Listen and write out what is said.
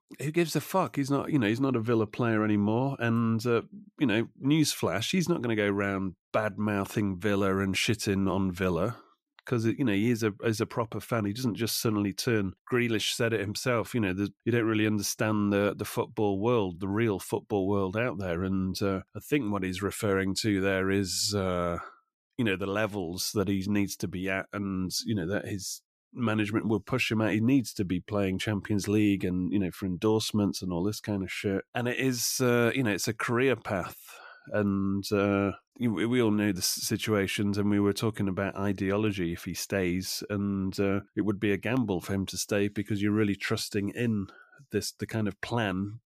uh who gives a fuck he's not you know he's not a villa player anymore and uh you know news flash he's not going to go around bad mouthing villa and shitting on villa because, you know, he is a, is a proper fan. He doesn't just suddenly turn. Grealish said it himself, you know, the, you don't really understand the, the football world, the real football world out there. And uh, I think what he's referring to there is, uh, you know, the levels that he needs to be at and, you know, that his management will push him out. He needs to be playing Champions League and, you know, for endorsements and all this kind of shit. And it is, uh, you know, it's a career path. And uh, we all know the situations, and we were talking about ideology. If he stays, and uh, it would be a gamble for him to stay, because you're really trusting in this the kind of plan.